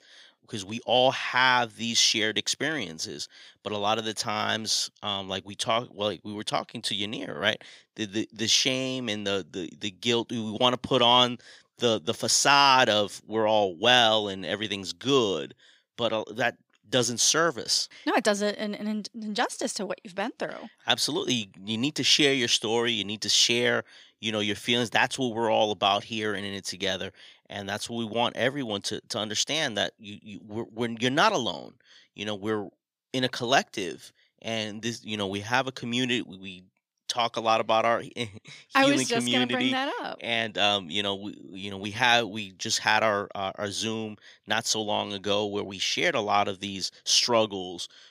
because we all have these shared experiences but a lot of the times um, like we talk well, like we were talking to yanir right the the, the shame and the the, the guilt we want to put on the the facade of we're all well and everything's good but that doesn't service. No, it does it an injustice to what you've been through. Absolutely, you, you need to share your story. You need to share, you know, your feelings. That's what we're all about here, and in it together. And that's what we want everyone to to understand that you you when you're not alone, you know, we're in a collective, and this you know we have a community. We, we talk a lot about our healing I was just community bring that up. and um you know we you know we have we just had our uh, our zoom not so long ago where we shared a lot of these struggles